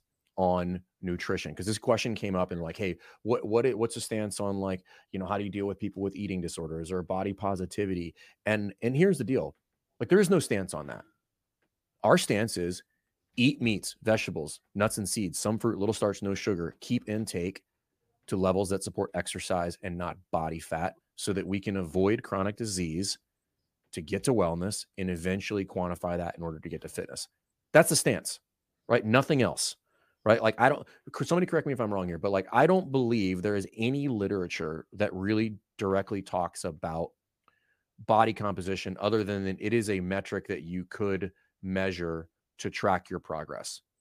On nutrition, because this question came up, and like, hey, what what what's the stance on like, you know, how do you deal with people with eating disorders or body positivity? And and here's the deal, like, there is no stance on that. Our stance is, eat meats, vegetables, nuts and seeds, some fruit, little starch, no sugar. Keep intake to levels that support exercise and not body fat, so that we can avoid chronic disease, to get to wellness and eventually quantify that in order to get to fitness. That's the stance, right? Nothing else. Right, like I don't. Somebody correct me if I'm wrong here, but like I don't believe there is any literature that really directly talks about body composition, other than that it is a metric that you could measure to track your progress.